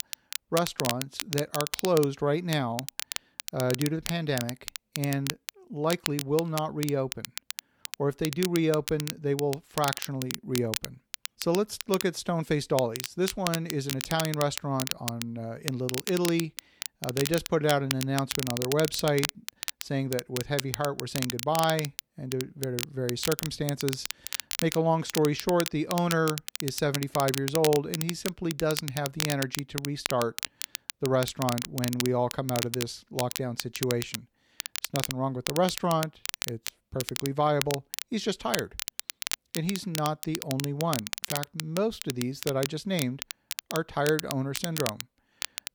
restaurants that are closed right now uh, due to the pandemic and likely will not reopen, or if they do reopen, they will fractionally reopen. So let's look at Stoneface Dolly's. This one is an Italian restaurant on uh, in Little Italy. Uh, they just put out an announcement on their website saying that with heavy heart we're saying goodbye and very very circumstances make a long story short the owner is 75 years old and he simply doesn't have the energy to restart the restaurant when we all come out of this lockdown situation it's nothing wrong with the restaurant it's perfectly viable he's just tired and he's not the only one in fact most of these that i just named are tired owner syndrome